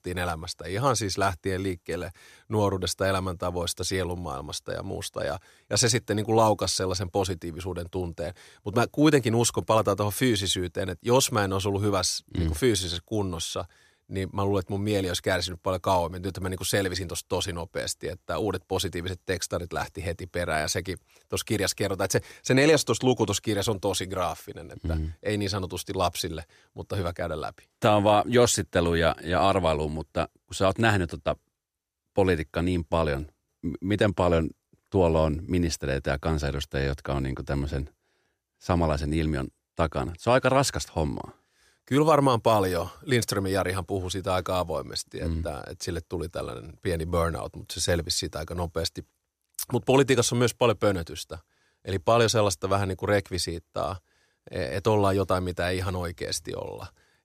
elämästä. Ihan siis lähtien liikkeelle nuoruudesta, elämäntavoista, sielunmaailmasta ja muusta. Ja, ja, se sitten niin kuin laukasi sellaisen positiivisuuden tunteen. Mutta mä kuitenkin uskon, palataan tuohon fyysisyyteen, että jos mä en olisi ollut hyvässä mm. fyysisessä kunnossa, niin mä luulen, että mun mieli olisi kärsinyt paljon kauemmin. Nyt mä niin kuin selvisin tosi nopeasti, että uudet positiiviset tekstarit lähti heti perään. Ja sekin tuossa kirjassa kerrotaan, että se, se 14. luku tos on tosi graafinen. Että mm-hmm. Ei niin sanotusti lapsille, mutta hyvä käydä läpi. Tämä on vaan jossittelu ja, ja arvailu, mutta kun sä oot nähnyt tota politiikkaa niin paljon, m- miten paljon tuolla on ministereitä ja kansanedustajia, jotka on niinku tämmöisen samanlaisen ilmiön takana. Se on aika raskasta hommaa. Kyllä varmaan paljon. Lindströmin Jarihan puhui siitä aika avoimesti, että, mm. että sille tuli tällainen pieni burnout, mutta se selvisi siitä aika nopeasti. Mutta politiikassa on myös paljon pönötystä. eli paljon sellaista vähän niin kuin rekvisiittaa, että ollaan jotain, mitä ei ihan oikeasti olla.